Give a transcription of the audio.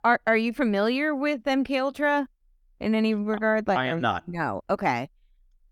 are, are you familiar with them, in any regard? Like, I am are, not. No. Okay.